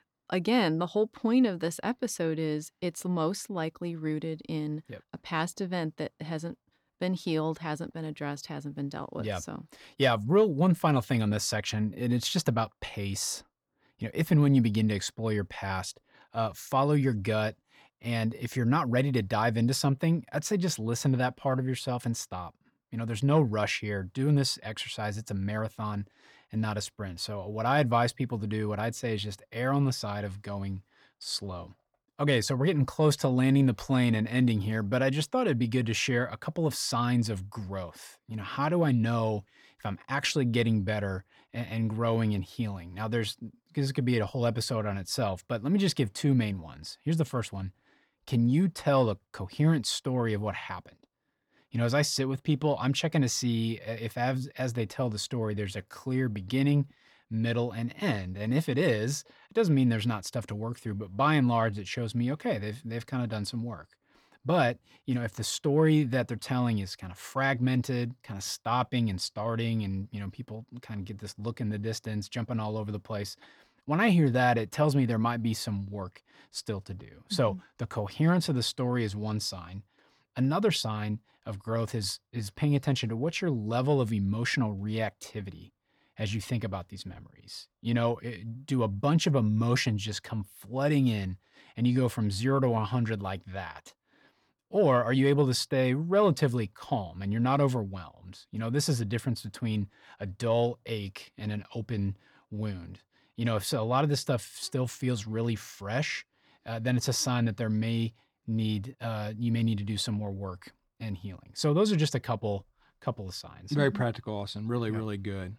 again, the whole point of this episode is it's most likely rooted in yep. a past event that hasn't. Been healed, hasn't been addressed, hasn't been dealt with. Yeah. So. Yeah. Real one final thing on this section, and it's just about pace. You know, if and when you begin to explore your past, uh, follow your gut. And if you're not ready to dive into something, I'd say just listen to that part of yourself and stop. You know, there's no rush here. Doing this exercise, it's a marathon and not a sprint. So, what I advise people to do, what I'd say is just err on the side of going slow. Okay, so we're getting close to landing the plane and ending here, but I just thought it'd be good to share a couple of signs of growth. You know, how do I know if I'm actually getting better and growing and healing? Now, there's this could be a whole episode on itself, but let me just give two main ones. Here's the first one. Can you tell a coherent story of what happened? You know, as I sit with people, I'm checking to see if as, as they tell the story, there's a clear beginning, middle and end and if it is it doesn't mean there's not stuff to work through but by and large it shows me okay they they've kind of done some work but you know if the story that they're telling is kind of fragmented kind of stopping and starting and you know people kind of get this look in the distance jumping all over the place when i hear that it tells me there might be some work still to do mm-hmm. so the coherence of the story is one sign another sign of growth is is paying attention to what's your level of emotional reactivity as you think about these memories, you know, do a bunch of emotions just come flooding in, and you go from zero to one hundred like that, or are you able to stay relatively calm and you're not overwhelmed? You know, this is the difference between a dull ache and an open wound. You know, if a lot of this stuff still feels really fresh, uh, then it's a sign that there may need, uh, you may need to do some more work and healing. So those are just a couple couple of signs very practical awesome really yeah. really good.